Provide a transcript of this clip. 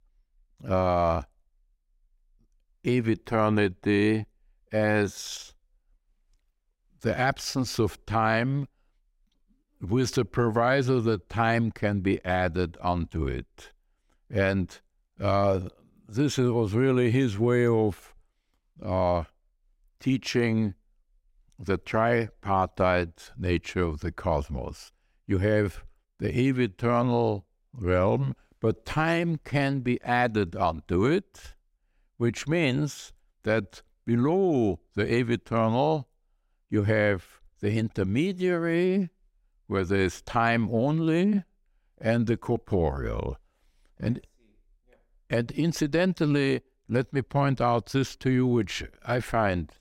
Uh, eternity as the absence of time with the proviso that time can be added onto it and uh, this was really his way of uh, teaching the tripartite nature of the cosmos you have the eternal realm but time can be added onto it which means that below the aveternal, you have the intermediary, where there is time only, and the corporeal. And, yeah. and incidentally, let me point out this to you, which I find